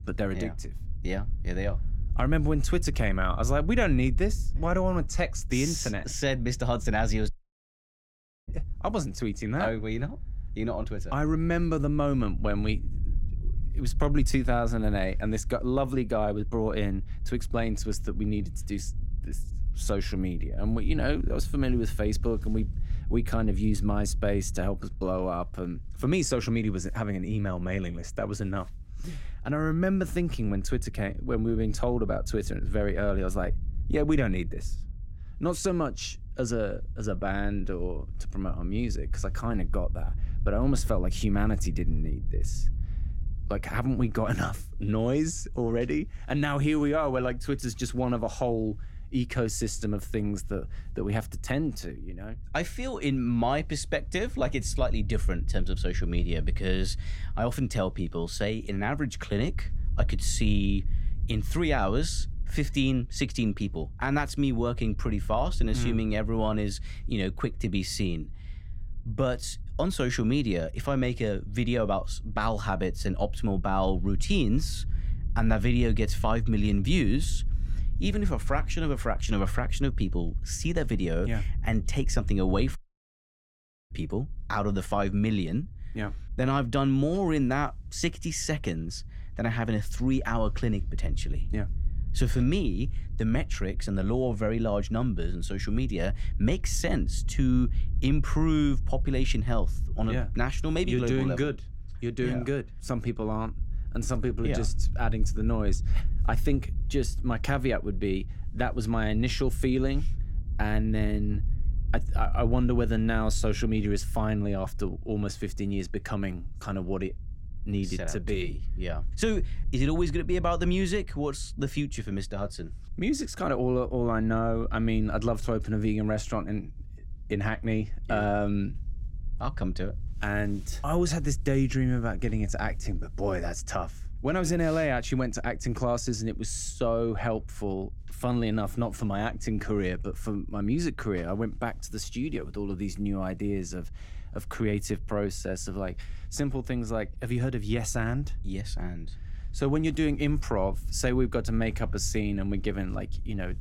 but they're addictive. Yeah. Yeah, yeah they are. I remember when Twitter came out, I was like, we don't need this. Why do I want to text the S- internet? Said Mr. Hudson as he was I wasn't tweeting that. Oh, were you not? You're not on Twitter? I remember the moment when we it was probably 2008, and this guy, lovely guy was brought in to explain to us that we needed to do this social media. And we, you know, I was familiar with Facebook, and we, we kind of used MySpace to help us blow up. And for me, social media was having an email mailing list that was enough. And I remember thinking when Twitter came, when we were being told about Twitter, and it was very early, I was like, "Yeah, we don't need this." Not so much as a, as a band or to promote our music, because I kind of got that. But I almost felt like humanity didn't need this. Like, haven't we got enough noise already? And now here we are, where like Twitter's just one of a whole ecosystem of things that, that we have to tend to, you know? I feel in my perspective, like it's slightly different in terms of social media because I often tell people, say, in an average clinic, I could see in three hours 15, 16 people. And that's me working pretty fast and assuming mm. everyone is, you know, quick to be seen. But on social media, if I make a video about bowel habits and optimal bowel routines, and that video gets 5 million views, even if a fraction of a fraction of a fraction of people see that video yeah. and take something away from people out of the 5 million, yeah. then I've done more in that 60 seconds than I have in a three-hour clinic potentially. Yeah. So for me, the metrics and the law of very large numbers and social media makes sense to improve population health on yeah. a national, maybe You're global You're doing level. good. You're doing yeah. good. Some people aren't, and some people are yeah. just adding to the noise. I think just my caveat would be that was my initial feeling, and then I, I wonder whether now social media is finally, after almost fifteen years, becoming kind of what it. Needed to be. to be, yeah. So, is it always going to be about the music? What's the future for Mr. Hudson? Music's kind of all, all I know. I mean, I'd love to open a vegan restaurant in in Hackney. Yeah. Um, I'll come to it. And I always had this daydream about getting into acting, but boy, that's tough. When I was in LA, I actually went to acting classes and it was so helpful. Funnily enough, not for my acting career, but for my music career, I went back to the studio with all of these new ideas of, of creative process, of like simple things like. Have you heard of yes and? Yes and. So when you're doing improv, say we've got to make up a scene and we're given like, you know,